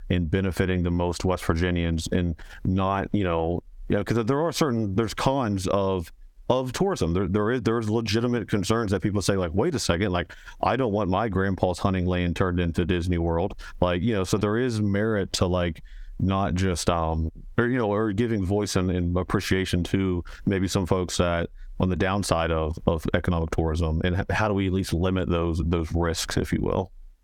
and benefiting the most West Virginians, and not you know, because you know, there are certain there's cons of of tourism there there is there's legitimate concerns that people say like wait a second like i don't want my grandpa's hunting lane turned into disney world like you know so there is merit to like not just um or you know or giving voice and, and appreciation to maybe some folks that on the downside of of economic tourism and how do we at least limit those those risks if you will